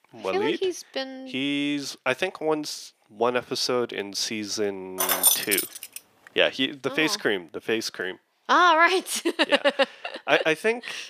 I feel like he's been he's i think once one episode in season two yeah he the oh. face cream the face cream oh, right. yeah I, I think